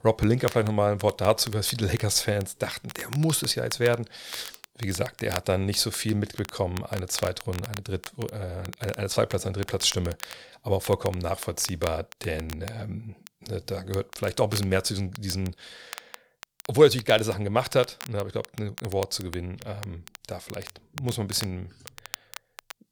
Rob Pelinka vielleicht nochmal ein Wort dazu, was viele Lakers-Fans dachten, der muss es ja jetzt werden. Wie gesagt, der hat dann nicht so viel mitbekommen. Eine Zweitrunde, eine Drittrunde, äh, eine, eine Zweitplatz, eine Drittplatzstimme, aber auch vollkommen nachvollziehbar, denn ähm, da gehört vielleicht auch ein bisschen mehr zu diesen. diesen obwohl er natürlich geile Sachen gemacht hat, aber ich glaube, ein Award zu gewinnen, ähm, da vielleicht muss man ein bisschen, ein